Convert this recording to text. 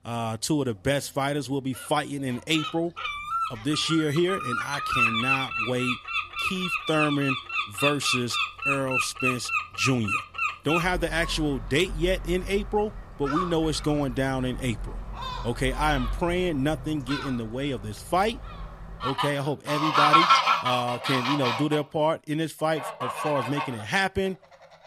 uh, two of the best fighters will be fighting in april of this year here and i cannot wait Keith Thurman versus Earl Spence Jr. Don't have the actual date yet in April, but we know it's going down in April. Okay. I am praying nothing get in the way of this fight. Okay. I hope everybody uh, can, you know, do their part in this fight f- as far as making it happen.